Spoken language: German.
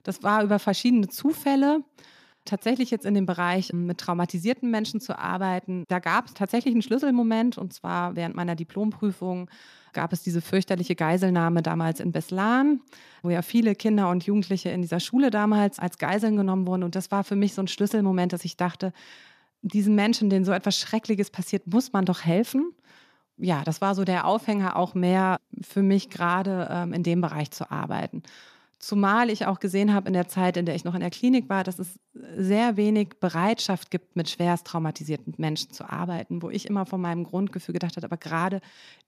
das war über verschiedene Zufälle tatsächlich jetzt in dem Bereich, mit traumatisierten Menschen zu arbeiten. Da gab es tatsächlich einen Schlüsselmoment und zwar während meiner Diplomprüfung gab es diese fürchterliche Geiselnahme damals in Beslan, wo ja viele Kinder und Jugendliche in dieser Schule damals als Geiseln genommen wurden. Und das war für mich so ein Schlüsselmoment, dass ich dachte, diesen Menschen, denen so etwas Schreckliches passiert, muss man doch helfen. Ja, das war so der Aufhänger auch mehr für mich gerade ähm, in dem Bereich zu arbeiten. Zumal ich auch gesehen habe in der Zeit, in der ich noch in der Klinik war, dass es sehr wenig Bereitschaft gibt, mit schwerst traumatisierten Menschen zu arbeiten, wo ich immer von meinem Grundgefühl gedacht habe, aber gerade